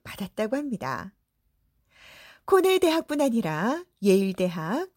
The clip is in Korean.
받았다고 합니다. 코넬 대학 뿐 아니라 예일대학,